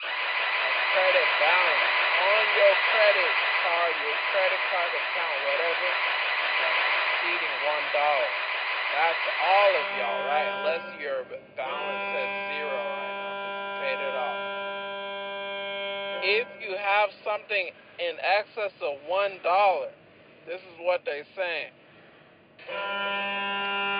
a credit balance on your credit card, your credit card account, whatever that's exceeding one dollar. That's all of y'all, right? Unless your balance says zero right now because you paid it off. If you have something in excess of one dollar, this is what they're